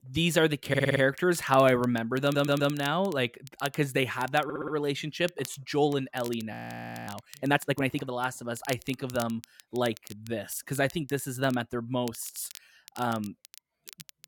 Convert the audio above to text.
these are the characters how I remember them now like because they have that relationship it's Joel and Ellie now and that's like when I think of the Last of Us I think of them like this because I think this is them at their most um,